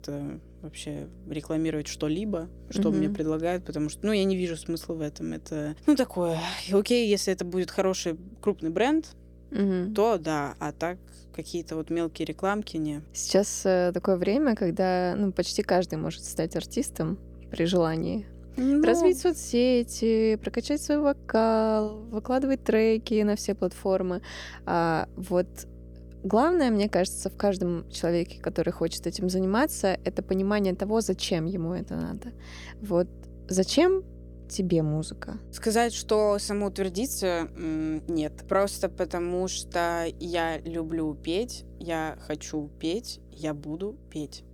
вообще рекламировать что-либо, что mm-hmm. мне предлагают, потому что Ну я не вижу смысла в этом. Это Ну такое окей, если это будет хороший крупный бренд, mm-hmm. то да, а так какие-то вот мелкие рекламки не Сейчас такое время, когда ну почти каждый может стать артистом при желании. Ну... развить соцсети, прокачать свой вокал, выкладывать треки на все платформы. А вот главное, мне кажется, в каждом человеке, который хочет этим заниматься, это понимание того, зачем ему это надо. Вот зачем тебе музыка? Сказать, что самоутвердиться, нет. Просто потому, что я люблю петь, я хочу петь, я буду петь.